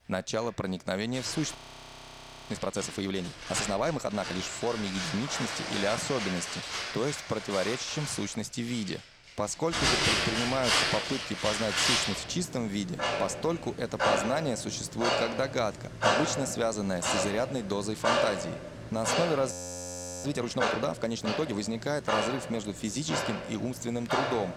начало проникновения в сущность процессов и явлений, осознаваемых, однако, лишь в форме единичности или особенности, то есть в противоречащем сущности виде. Поскольку же предпринимаются попытки познать сущность в чистом виде, постольку это познание существует как догадка, обычно связанная с изрядной дозой фантазии. На основе развития ручного труда в конечном итоге возникает разрыв между физическим и умственным трудом,